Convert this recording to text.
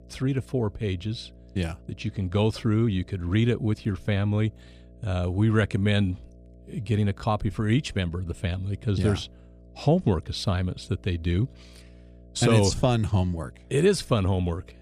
three to four pages. Yeah. That you can go through. You could read it with your family. Uh, we recommend getting a copy for each member of the family because yeah. there's homework assignments that they do. So and it's fun homework. It is fun homework,